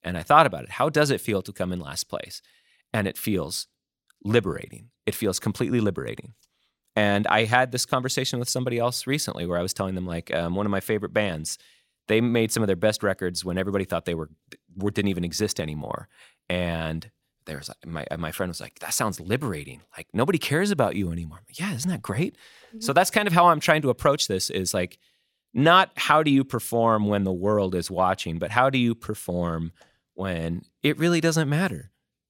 And I thought about it. How does it feel to come in last place? And it feels liberating. It feels completely liberating. And I had this conversation with somebody else recently where I was telling them like um, one of my favorite bands. They made some of their best records when everybody thought they were, were didn't even exist anymore. And there was, my my friend was like, that sounds liberating. Like nobody cares about you anymore. Like, yeah, isn't that great? Mm-hmm. So that's kind of how I'm trying to approach this is like, not how do you perform when the world is watching, but how do you perform when it really doesn't matter?